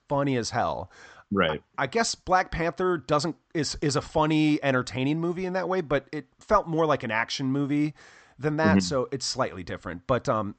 funny as hell Right, I guess Black Panther doesn't is is a funny, entertaining movie in that way, but it felt more like an action movie than that. Mm-hmm. So it's slightly different. But um,